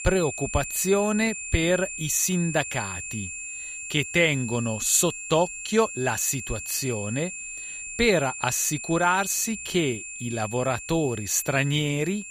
preoccupazione per i sindacati, che tengono sott'occhio la situazione per assicurarsi che i lavoratori stranieri